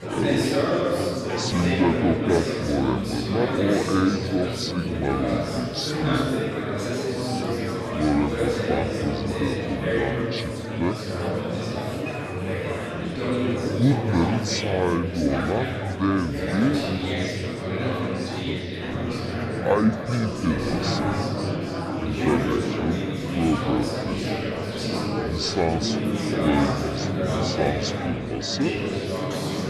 e, sille tokat Warhammer var. O Age of Sigmar olduğu ismi Warhammer Fantasy Battle'dan çıktı. Bunların sahibi olan dev bir IP firması. Intellectual Property. Lisanslarının lisans firması.